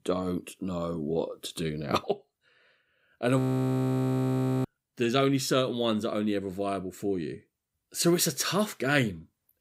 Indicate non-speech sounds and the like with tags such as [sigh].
don't know what to do now. [laughs] and of there's only certain ones that are only ever viable for you. So it's a tough game